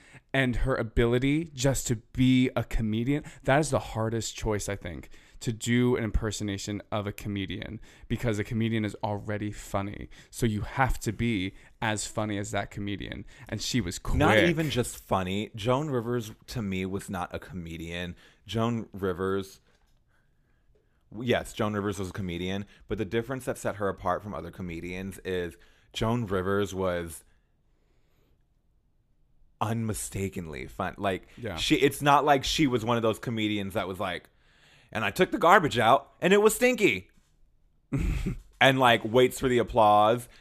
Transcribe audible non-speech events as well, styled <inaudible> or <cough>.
and her ability just to be a comedian that is the hardest choice i think to do an impersonation of a comedian because a comedian is already funny so you have to be as funny as that comedian and she was quick. not even just funny joan rivers to me was not a comedian joan rivers yes joan rivers was a comedian but the difference that set her apart from other comedians is joan rivers was Unmistakenly fun, like she. It's not like she was one of those comedians that was like, "And I took the garbage out, and it was stinky," <laughs> and like waits for the applause.